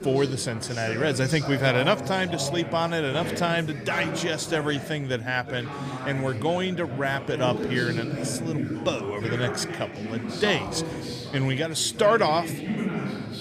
for the Cincinnati Reds. I think we've had enough time to sleep on it, enough time to digest everything that happened, and we're going to wrap it up here in a nice little bow over the next couple of days. And we got to start off